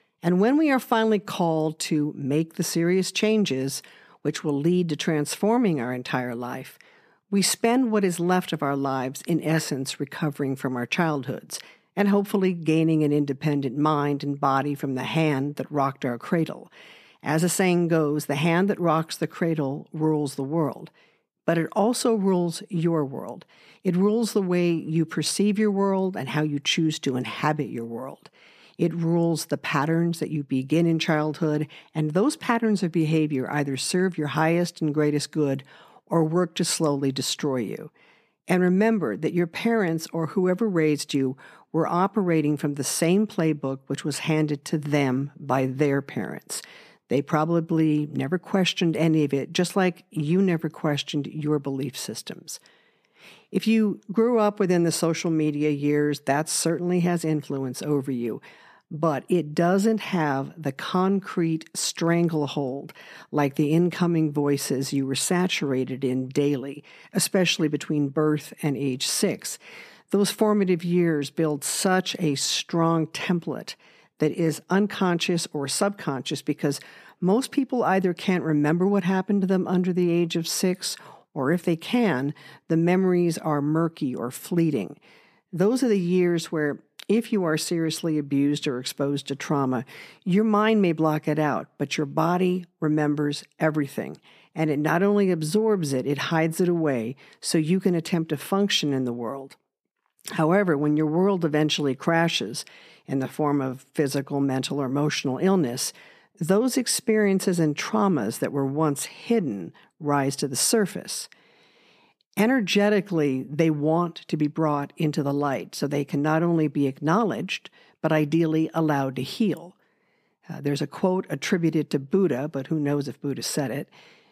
And when we are finally called to make the serious changes which will lead to transforming our entire life, we spend what is left of our lives, in essence, recovering from our childhoods, and hopefully gaining an independent mind and body from the hand that rocked our cradle. As a saying goes, the hand that rocks the cradle rules the world. But it also rules your world. It rules the way you perceive your world and how you choose to inhabit your world. It rules the patterns that you begin in childhood, and those patterns of behavior either serve your highest and greatest good. Or work to slowly destroy you. And remember that your parents or whoever raised you were operating from the same playbook which was handed to them by their parents. They probably never questioned any of it, just like you never questioned your belief systems. If you grew up within the social media years, that certainly has influence over you. But it doesn't have the concrete stranglehold like the incoming voices you were saturated in daily, especially between birth and age six. Those formative years build such a strong template that is unconscious or subconscious because most people either can't remember what happened to them under the age of six, or if they can, the memories are murky or fleeting. Those are the years where if you are seriously abused or exposed to trauma, your mind may block it out, but your body remembers everything. And it not only absorbs it, it hides it away so you can attempt to function in the world. However, when your world eventually crashes in the form of physical, mental, or emotional illness, those experiences and traumas that were once hidden rise to the surface energetically they want to be brought into the light so they can not only be acknowledged but ideally allowed to heal uh, there's a quote attributed to buddha but who knows if buddha said it